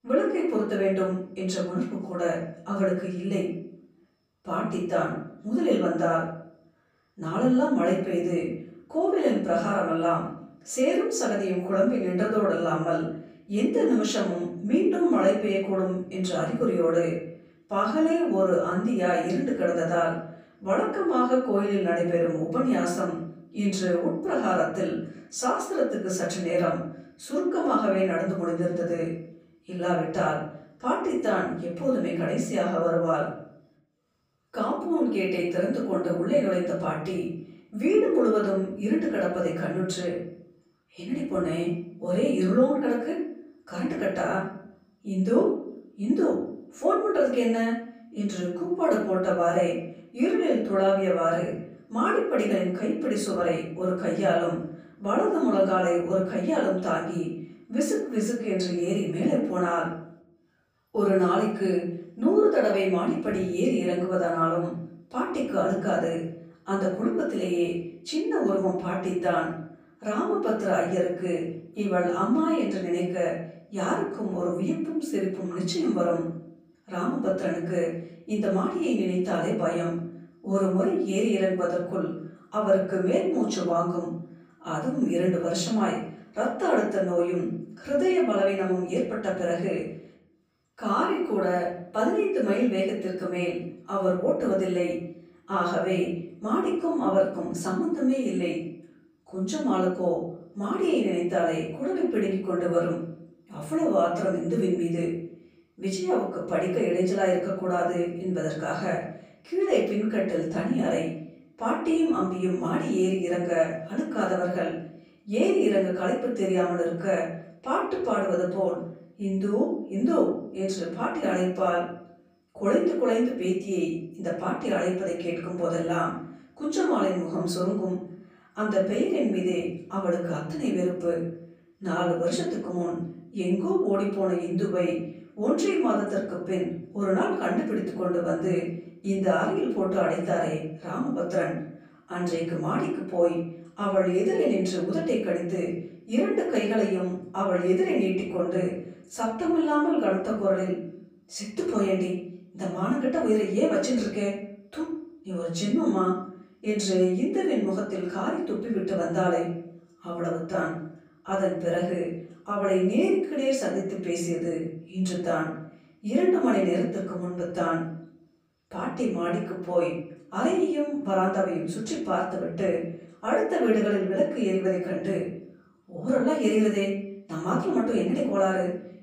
விளக்கை பொருத்த வேண்டும் என்ற உணர்வு கூட அவளுக்கு இல்லை பாட்டித்தான் முதலில் வந்தால் நாளெல்லாம் மழை பெய்து கோவிலின் பிரகாரமெல்லாம் சேரும் சகதியும் குழம்பி நின்றதோடல்லாமல் எந்த நிமிஷமும் மீண்டும் மழை பெய்யக்கூடும் என்ற அறிகுறியோடு பகலே ஒரு அந்தியா இருண்டு கடந்ததால் வழக்கமாக கோயிலில் நடைபெறும் உபன்யாசம் இன்று உட்பிரகாரத்தில் சாஸ்திரத்துக்கு சற்று நேரம் சுருக்கமாகவே நடந்து முடிந்திருந்தது இல்லாவிட்டால் பாட்டித்தான் எப்போதுமே கடைசியாக வருவாள் காம்பவுண்ட் கேட்டை திறந்து கொண்டு உள்ளே நுழைந்த பாட்டி வீடு முழுவதும் இருண்டு கிடப்பதை கண்ணுற்று என்னடி பொண்ணே ஒரே இருளோன் கடக்கு கரண்டு கட்டா இந்து இந்து ஃபோன் பண்ணுறதுக்கு என்ன என்று கூப்பாடு போட்டவாறே இருளில் துளாவியவாறு மாடிப்படிகளின் கைப்பிடி சுவரை ஒரு கையாலும் வலது முழங்காலை ஒரு கையாலும் தாங்கி விசுக் விசுக் என்று ஏறி மேலே போனாள் ஒரு நாளைக்கு நூறு தடவை மாடிப்படி ஏறி இறங்குவதானாலும் பாட்டிக்கு அழுக்காது அந்த குடும்பத்திலேயே சின்ன உருவம் பாட்டித்தான் ராமபத்ர ஐயருக்கு இவள் அம்மா என்று நினைக்க யாருக்கும் ஒரு வியப்பும் சிரிப்பும் நிச்சயம் வரும் ராமபத்ரனுக்கு இந்த மாடியை நினைத்தாலே பயம் ஒரு முறை ஏறி இறங்குவதற்குள் அவருக்கு மேல் மூச்சு வாங்கும் அதுவும் இரண்டு வருஷமாய் இரத்த அழுத்த நோயும் ஹிருதய பலவீனமும் ஏற்பட்ட பிறகு காரை கூட பதினைந்து மைல் வேகத்திற்கு மேல் அவர் ஓட்டுவதில்லை ஆகவே மாடிக்கும் அவருக்கும் சம்பந்தமே இல்லை கொஞ்சம் ஆளுக்கோ மாடியை நினைத்தாலே குடலை பிடுங்கி கொண்டு வரும் அவ்வளவு ஆத்திரம் இந்துவின் மீது விஜயாவுக்கு படிக்க இடைஞ்சலா இருக்கக்கூடாது என்பதற்காக கீழே பின்கட்டில் தனி அறை பாட்டியும் அம்பியும் மாடி ஏறி இறங்க அழுக்காதவர்கள் ஏறி இறங்க களைப்பு தெரியாமல் இருக்க பாட்டு பாடுவது போல் இந்து இந்து என்று பாட்டி அழைப்பால் குழைந்து குலைந்து பேத்தியை இந்த பாட்டி அழைப்பதை கேட்கும் போதெல்லாம் குஞ்சமாளின் முகம் சுருங்கும் அந்த பெயரின் மீதே அவளுக்கு அத்தனை வெறுப்பு நாலு வருஷத்துக்கு முன் எங்கோ ஓடிப்போன இந்துவை ஒன்றை மாதத்திற்கு பின் ஒரு நாள் கண்டுபிடித்து கொண்டு வந்து இந்த அறையில் போட்டு அடைத்தாரே ராமபுத்திரன் அன்றைக்கு மாடிக்கு போய் அவள் எதிரே நின்று உதட்டை கடித்து இரண்டு கைகளையும் அவள் எதிரை நீட்டிக்கொண்டு சப்தமில்லாமல் கனத்த குரலில் செத்து போயண்டி இந்த மானங்கட்ட உயிரையே வச்சுட்டுருக்கே தூ நீ ஒரு ஜென்மமா என்று இந்தவின் முகத்தில் காரி துப்பிவிட்டு வந்தாளே அவ்வளவு தான் அதன் பிறகு அவளை நேருக்கு நேர் சந்தித்து பேசியது இன்று தான் இரண்டு மணி நேரத்திற்கு முன்புதான் பாட்டி மாடிக்குப் போய் அறையையும் வராந்தவையும் சுற்றி பார்த்துவிட்டு அடுத்த வீடுகளில் விளக்கு எரிவதைக் கண்டு ஓரெல்லாம் எறிகிறதே நம் மட்டும் என்னடி கோளாறு